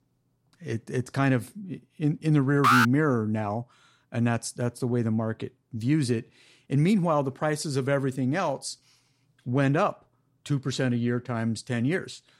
it, it's kind of in in the rearview mirror now, and that's, that's the way the market views it. And meanwhile, the prices of everything else went up. 2% a year times 10 years.